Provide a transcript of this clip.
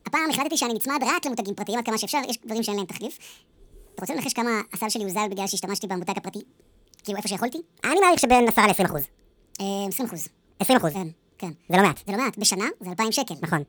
הפעם החלטתי שאני נצמד רק למותגים פרטיים, עד כמה שאפשר, יש דברים שאין להם תחליף. אתה רוצה לנחש כמה הסל שלי הוזל בגלל שהשתמשתי במבותג הפרטי? כאילו, איפה שיכולתי? אני מעריך שבין 10% ל-20%. אחוז. 20%. 20%. 20%. אחוז. כן, כן. זה לא מעט. זה לא מעט. בשנה זה 2,000 שקל. נכון.